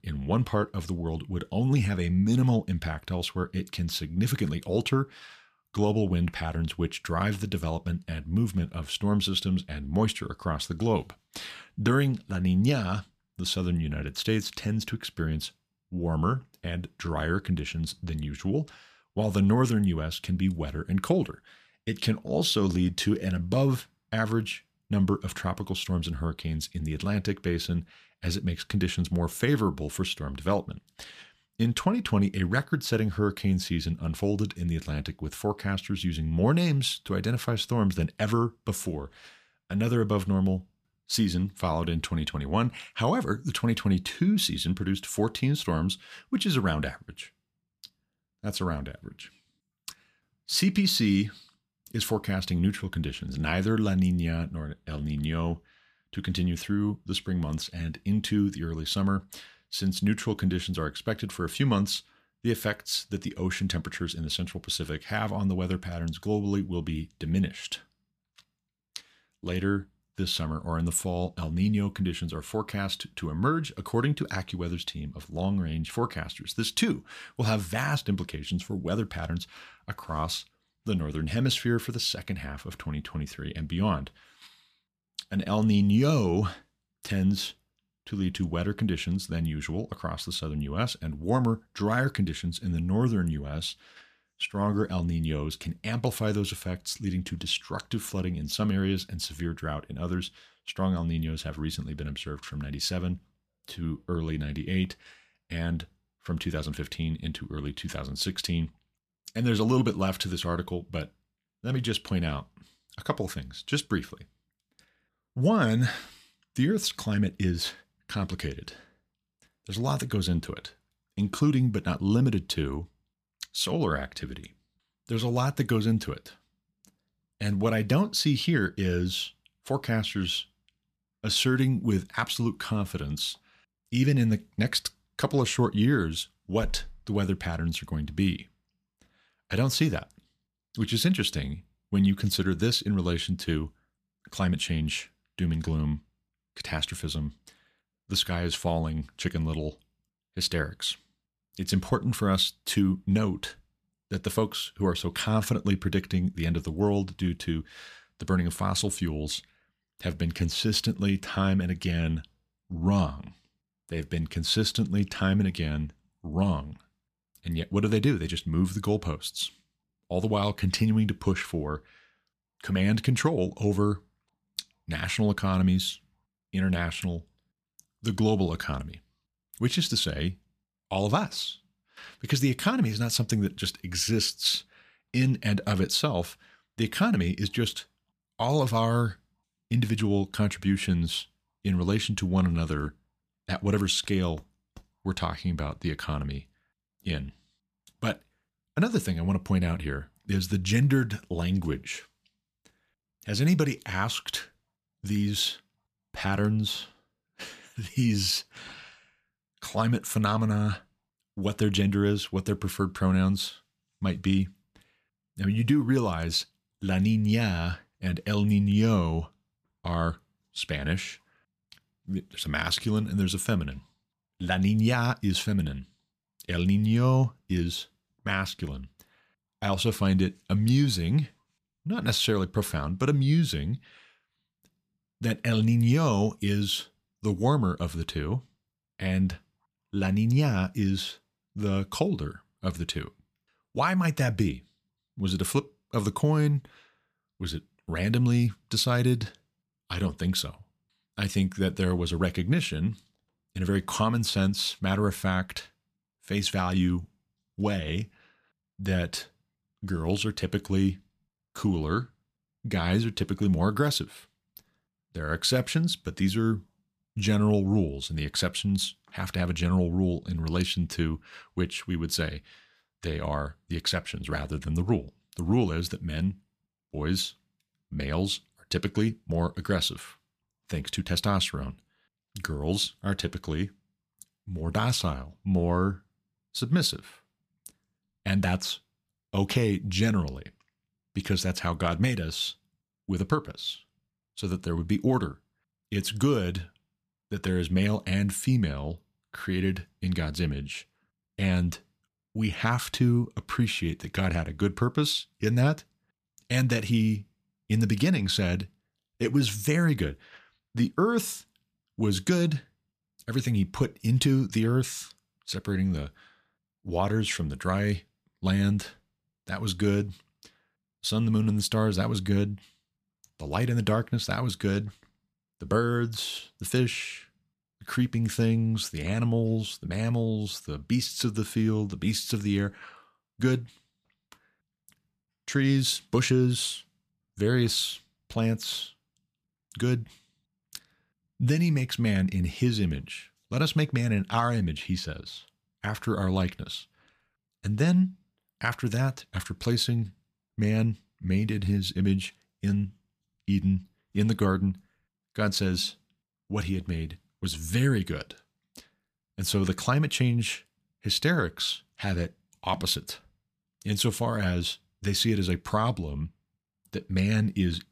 in one part of the world would only have a minimal impact elsewhere, it can significantly alter global wind patterns, which drive the development and movement of storm systems and moisture across the globe. During La Niña, the southern United States tends to experience warmer and drier conditions than usual, while the northern U.S. can be wetter and colder. It can also lead to an above average Number of tropical storms and hurricanes in the Atlantic basin as it makes conditions more favorable for storm development. In 2020, a record setting hurricane season unfolded in the Atlantic with forecasters using more names to identify storms than ever before. Another above normal season followed in 2021. However, the 2022 season produced 14 storms, which is around average. That's around average. CPC is forecasting neutral conditions, neither La Nina nor El Nino, to continue through the spring months and into the early summer. Since neutral conditions are expected for a few months, the effects that the ocean temperatures in the Central Pacific have on the weather patterns globally will be diminished. Later this summer or in the fall, El Nino conditions are forecast to emerge, according to AccuWeather's team of long range forecasters. This too will have vast implications for weather patterns across. The northern hemisphere for the second half of 2023 and beyond. An El Nino tends to lead to wetter conditions than usual across the southern U.S. and warmer, drier conditions in the northern U.S. Stronger El Ninos can amplify those effects, leading to destructive flooding in some areas and severe drought in others. Strong El Ninos have recently been observed from 97 to early 98 and from 2015 into early 2016. And there's a little bit left to this article, but let me just point out a couple of things, just briefly. One, the Earth's climate is complicated. There's a lot that goes into it, including, but not limited to, solar activity. There's a lot that goes into it. And what I don't see here is forecasters asserting with absolute confidence, even in the next couple of short years, what the weather patterns are going to be. I don't see that, which is interesting when you consider this in relation to climate change, doom and gloom, catastrophism, the sky is falling, chicken little hysterics. It's important for us to note that the folks who are so confidently predicting the end of the world due to the burning of fossil fuels have been consistently, time and again, wrong. They've been consistently, time and again, wrong. And yet, what do they do? They just move the goalposts, all the while continuing to push for command control over national economies, international, the global economy, which is to say, all of us. Because the economy is not something that just exists in and of itself. The economy is just all of our individual contributions in relation to one another at whatever scale we're talking about the economy. In. But another thing I want to point out here is the gendered language. Has anybody asked these patterns, these climate phenomena, what their gender is, what their preferred pronouns might be? Now, you do realize La Niña and El Niño are Spanish, there's a masculine and there's a feminine. La Niña is feminine. El Nino is masculine. I also find it amusing, not necessarily profound, but amusing, that El Nino is the warmer of the two and La Nina is the colder of the two. Why might that be? Was it a flip of the coin? Was it randomly decided? I don't think so. I think that there was a recognition in a very common sense, matter of fact, Face value way that girls are typically cooler, guys are typically more aggressive. There are exceptions, but these are general rules, and the exceptions have to have a general rule in relation to which we would say they are the exceptions rather than the rule. The rule is that men, boys, males are typically more aggressive thanks to testosterone. Girls are typically more docile, more Submissive. And that's okay generally because that's how God made us with a purpose so that there would be order. It's good that there is male and female created in God's image. And we have to appreciate that God had a good purpose in that and that He, in the beginning, said it was very good. The earth was good. Everything He put into the earth, separating the Waters from the dry land, that was good. Sun, the moon, and the stars, that was good. The light and the darkness, that was good. The birds, the fish, the creeping things, the animals, the mammals, the beasts of the field, the beasts of the air, good. Trees, bushes, various plants, good. Then he makes man in his image. Let us make man in our image, he says. After our likeness. And then, after that, after placing man made in his image in Eden, in the garden, God says what he had made was very good. And so the climate change hysterics have it opposite, insofar as they see it as a problem that man is